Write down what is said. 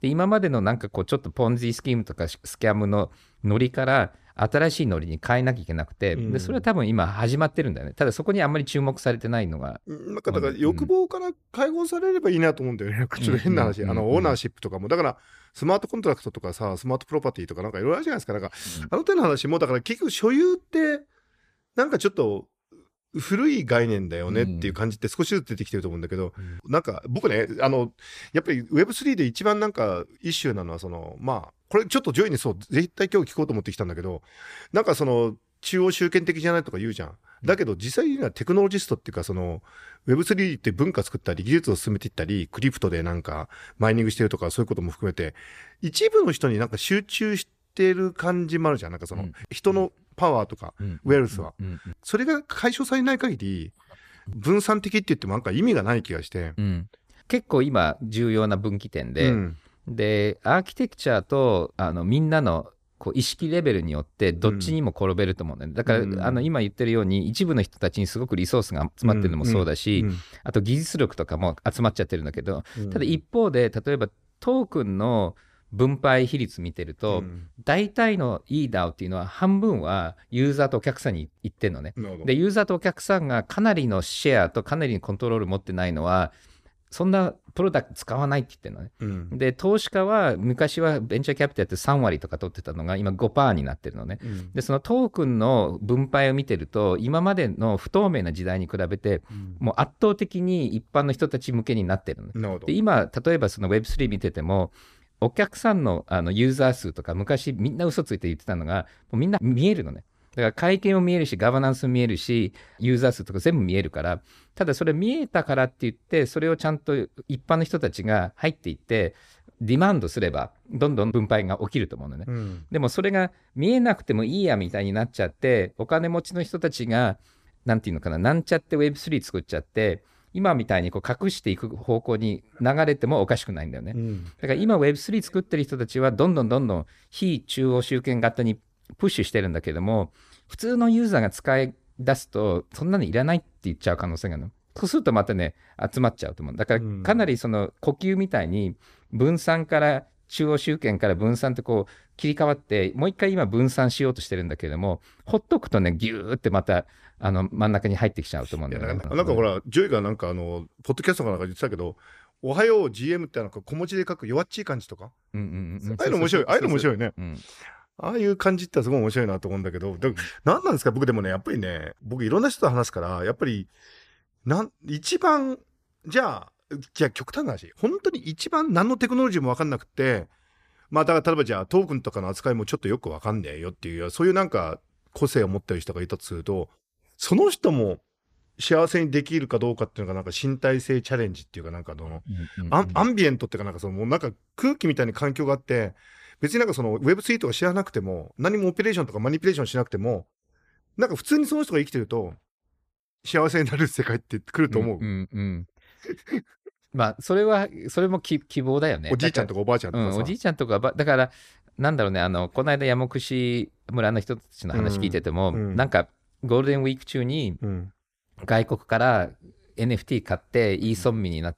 で、今までのなんかこうちょっとポンジースキームとかスキャムのノリから、新しいノリに変えなきゃいけなくて、うん、でそれは多分今始まってるんだよね。ただそこにあんまり注目されてないのが。なんか、だから欲望から解放されればいいなと思うんだよね。ちょっと変な話。うんうんうん、あの、オーナーシップとかも、だから、スマートコントラクトとかさ、スマートプロパティとかなんかいろいろあるじゃないですか。なんか、うん、あの手の話も、だから結局所有って、なんかちょっと古い概念だよねっていう感じって少しずつ出てきてると思うんだけど、うん、なんか僕ね、あの、やっぱり Web3 で一番なんか、イッシューなのは、その、まあ、これ、ちょっとジョイにそう、絶対今日聞こうと思ってきたんだけど、なんかその、中央集権的じゃないとか言うじゃん、だけど、実際にはテクノロジストっていうか、その、Web3 って文化作ったり、技術を進めていったり、クリプトでなんか、マイニングしてるとか、そういうことも含めて、一部の人になんか集中してる感じもあるじゃん、なんかその、人のパワーとか、うん、ウェルスは、うんうんうん、それが解消されない限り、分散的って言ってもなんか意味がない気がして。うん、結構今重要な分岐点で、うんで、アーキテクチャーと、あの、みんなの、こう、意識レベルによって、どっちにも転べると思うんだよね。うん、だから、うん、あの、今言ってるように、一部の人たちにすごくリソースが集まってるのもそうだし、うんうん、あと技術力とかも集まっちゃってるんだけど、うん、ただ一方で、例えば、トークンの分配比率見てると、うん、大体のイー DAO っていうのは、半分はユーザーとお客さんに行ってるのねなるほど。で、ユーザーとお客さんがかなりのシェアとかなりのコントロール持ってないのは、そんななプロダクト使わないって言ってて言るのね、うん、で投資家は昔はベンチャーキャピタルって3割とか取ってたのが今5%になってるのね、うん、でそのトークンの分配を見てると今までの不透明な時代に比べてもう圧倒的に一般の人たち向けになってるの、ねうん、で今例えばその Web3 見ててもお客さんの,あのユーザー数とか昔みんな嘘ついて言ってたのがもうみんな見えるのね。だから会見も見えるし、ガバナンスも見えるし、ユーザー数とか全部見えるから、ただそれ見えたからって言って、それをちゃんと一般の人たちが入っていって、デマンドすれば、どんどん分配が起きると思うのね、うん。でもそれが見えなくてもいいやみたいになっちゃって、お金持ちの人たちが、なんていうのかな、なんちゃってウェブ3作っちゃって、今みたいにこう隠していく方向に流れてもおかしくないんだよね。うん、だから今ウェブ3作ってる人たちは、どんどんどん非中央集権型に、プッシュしてるんだけども、普通のユーザーが使い出すと、そんなにいらないって言っちゃう可能性があるそうするとまたね、集まっちゃうと思う。だからかなりその呼吸みたいに、分散から、中央集権から分散ってこう切り替わって、もう一回今分散しようとしてるんだけども、ほっとくとね、ぎゅーってまた、あの、真ん中に入ってきちゃうと思うんだよ、ねな,んね、なんかほら、ジョイがなんかあの、ポッドキャストからなんか言ってたけど、おはよう GM ってなんか小文字で書く弱っちい感じとか。うんうんうん。ああいうの面白い。ああいうの面白いね。うんああいう感じってすごい面白いなと思うんだけど、何な,なんですか僕でもね、やっぱりね、僕いろんな人と話すから、やっぱりなん、一番、じゃあ、じゃあ極端な話、本当に一番何のテクノロジーも分かんなくて、まあ、例えばじゃあ、トークンとかの扱いもちょっとよく分かんねえよっていう、そういうなんか個性を持ってる人がいたとすると、その人も幸せにできるかどうかっていうのがなんか身体性チャレンジっていうかなんか、アンビエントっていうかなんか、空気みたいに環境があって、別になんかそのウェブツイートを知らなくても、何もオペレーションとかマニピュレーションしなくても、なんか普通にその人が生きてると、幸せになる世界ってくると思う,う,んうん、うん。まあ、それは、それもき希望だよね。おじいちゃんとかおばあちゃんとか,さか、うん。おじいちゃんとかば、だから、なんだろうね、あのこの間、山串村の人たちの話聞いてても、うんうんうん、なんかゴールデンウィーク中に、外国から。NFT 買って、イーソンミにな